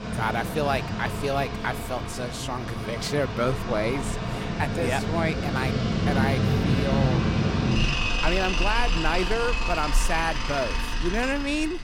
God, I feel like I feel like I felt such strong conviction in both ways at this yep. point, and I and I feel. I mean, I'm glad neither, but I'm sad both. You know what I mean?